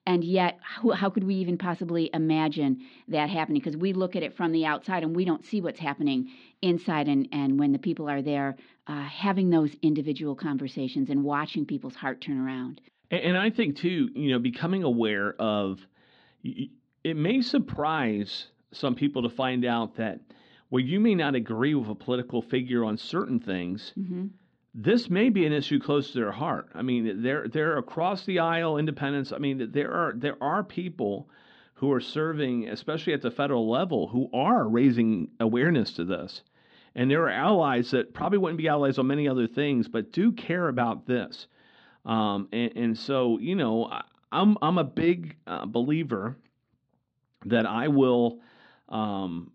And yet, how, how could we even possibly imagine that happening? Because we look at it from the outside and we don't see what's happening inside, and, and when the people are there, uh, having those individual conversations and watching people's heart turn around. And, and I think, too, you know, becoming aware of it may surprise some people to find out that, well, you may not agree with a political figure on certain things. Mm-hmm. This may be an issue close to their heart. I mean, they're, they're across the aisle, independence. I mean there are there are people who are serving, especially at the federal level, who are raising awareness to this. And there are allies that probably wouldn't be allies on many other things, but do care about this. Um, and, and so you know, I'm, I'm a big believer that I will um,